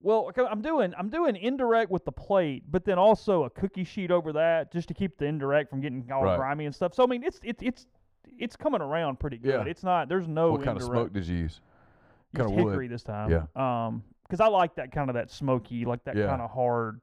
Well, I'm doing I'm doing indirect with the plate, but then also a cookie sheet over that just to keep the indirect from getting all right. grimy and stuff. So I mean, it's it's it's it's coming around pretty good. Yeah. It's not there's no what indirect, kind of smoke. Did you use kind of hickory wood. this time? Yeah, um, because I like that kind of that smoky, like that yeah. kind of hard